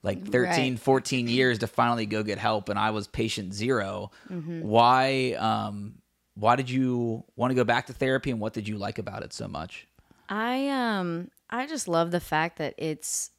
like 13, right. 14 years to finally go get help, and I was patient zero. Mm-hmm. Why, um, why did you want to go back to therapy, and what did you like about it so much? I, um, i just love the fact that it's